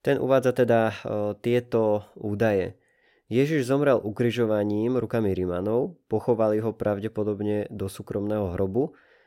Ten uvádza teda e, tieto údaje. Ježiš zomrel ukryžovaním rukami Rimanov, pochovali ho pravdepodobne do súkromného hrobu,